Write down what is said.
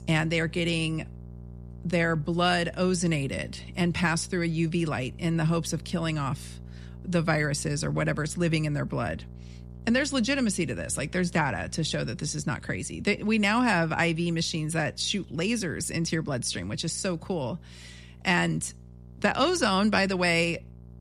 and they're getting their blood ozonated and passed through a UV light in the hopes of killing off the viruses or whatever is living in their blood. And there's legitimacy to this. Like there's data to show that this is not crazy. We now have IV machines that shoot lasers into your bloodstream, which is so cool. And the ozone, by the way,